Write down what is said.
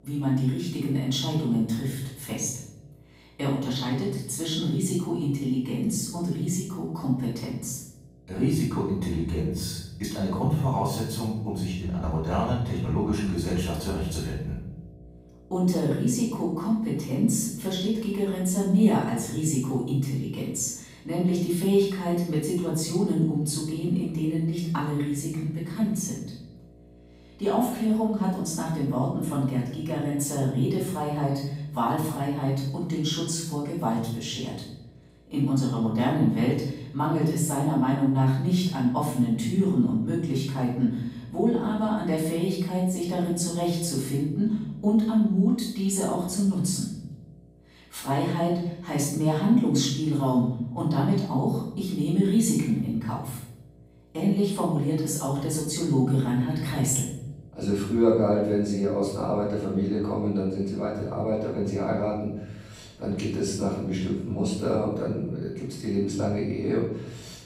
wie man die richtigen Entscheidungen trifft, fest. Er unterscheidet zwischen Risikointelligenz und Risikokompetenz. Risikointelligenz ist eine Grundvoraussetzung, um sich in einer modernen technologischen Gesellschaft zurechtzufinden. Unter Risikokompetenz versteht Gigerenzer mehr als Risikointelligenz, nämlich die Fähigkeit mit Situationen umzugehen, in denen nicht alle Risiken bekannt sind. Die Aufklärung hat uns nach den Worten von Gerd Gigerenzer Redefreiheit, Wahlfreiheit und den Schutz vor Gewalt beschert. In unserer modernen Welt mangelt es seiner Meinung nach nicht an offenen Türen und Möglichkeiten, wohl aber an der Fähigkeit, sich darin zurechtzufinden. Und am Mut, diese auch zu nutzen. Freiheit heißt mehr Handlungsspielraum und damit auch: Ich nehme Risiken in Kauf. Ähnlich formuliert es auch der Soziologe Reinhard Kreisel. Also früher galt, wenn Sie aus einer Arbeiterfamilie kommen, dann sind Sie weiter Arbeiter. Wenn Sie heiraten, dann geht es nach einem bestimmten Muster und dann gibt es die lebenslange Ehe und